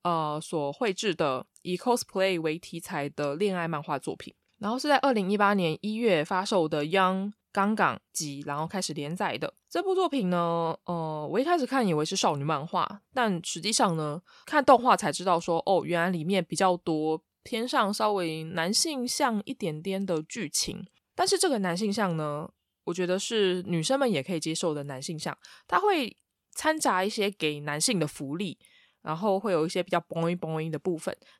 呃所绘制的以 cosplay 为题材的恋爱漫画作品，然后是在二零一八年一月发售的 Young。刚刚集，然后开始连载的这部作品呢，呃，我一开始看以为是少女漫画，但实际上呢，看动画才知道说，哦，原来里面比较多偏上稍微男性向一点点的剧情。但是这个男性向呢，我觉得是女生们也可以接受的男性向，它会掺杂一些给男性的福利，然后会有一些比较 b o g b o g 的部分